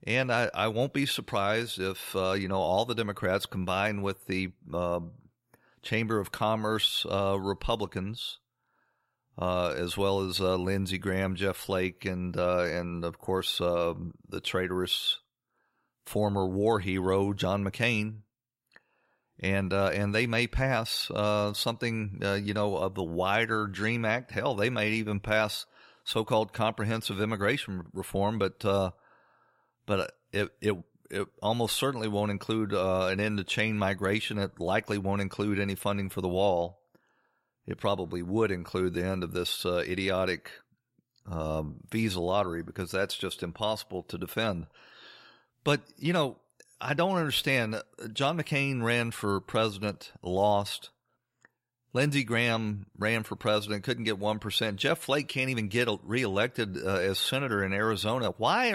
and I I won't be surprised if uh, you know all the Democrats combine with the uh, Chamber of Commerce uh, Republicans uh, as well as uh, Lindsey Graham Jeff Flake and uh, and of course uh, the traitorous former war hero John McCain and uh, and they may pass uh, something uh, you know of the wider dream Act hell they may even pass so-called comprehensive immigration reform but uh, but it, it it almost certainly won't include uh, an end to chain migration. It likely won't include any funding for the wall. It probably would include the end of this uh, idiotic uh, visa lottery because that's just impossible to defend. But, you know, I don't understand. John McCain ran for president, lost. Lindsey Graham ran for president, couldn't get 1%. Jeff Flake can't even get reelected uh, as senator in Arizona. Why